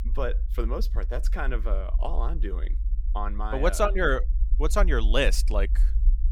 but for the most part that's kind of uh, all I'm doing on my But what's uh, on your what's on your list like